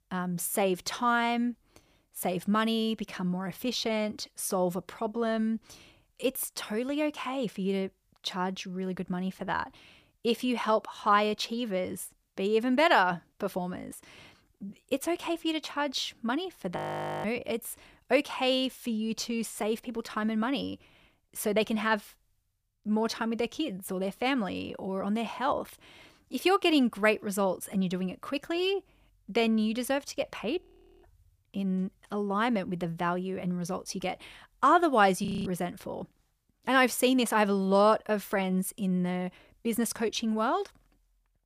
um, save time, save money, become more efficient, solve a problem. It's totally okay for you to charge really good money for that. If you help high achievers be even better performers, it's okay for you to charge money for that. know, it's okay for you to save people time and money so they can have more time with their kids or their family or on their health if you're getting great results and you're doing it quickly then you deserve to get paid in alignment with the value and results you get otherwise you resentful and i've seen this i have a lot of friends in the business coaching world